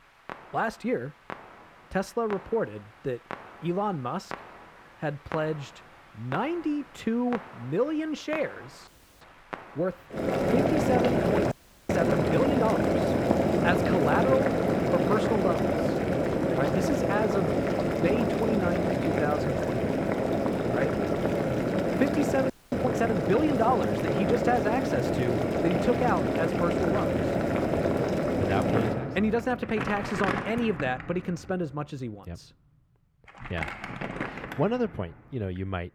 Last year, Tesla reported that Elon Musk had pledged 92 million shares worth $57.7 billion as collateral for personal loans. All right. This is as of May 29th, 2021. All right. $57.7 billion that he just has access to that he took yeah. out as personal loans without paying taxes. And he doesn't have to pay taxes on any of that, but he can spend as much as he wants. Yep. Yeah. One other point, you know, you might